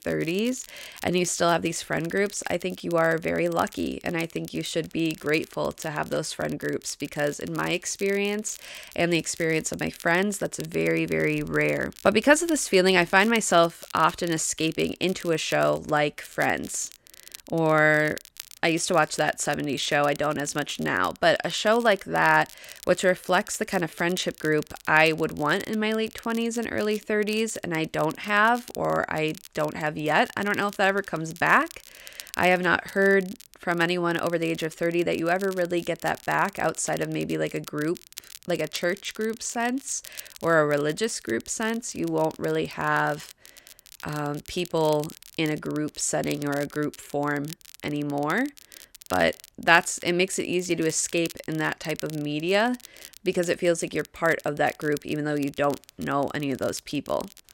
30s, and you still have these friend groups, I think you are very lucky. And I think you should be grateful to have those friend groups because, in my experience and the experience of my friends, that's very, very rare. But because of this feeling, I find myself often escaping into a show like Friends or. I used to watch that 70s show. I don't as much now, but a show like that, which reflects the kind of friendship group I would want in my late 20s and early 30s, and I don't have or I don't have yet, I don't know if that ever comes back. I have not heard from anyone over the age of 30 that you ever really get that back outside of maybe like a group, like a church group sense or a religious group sense. You won't really have um, people in a group setting or a group form anymore but that's it makes it easy to escape in that type of media because it feels like you're part of that group even though you don't know any of those people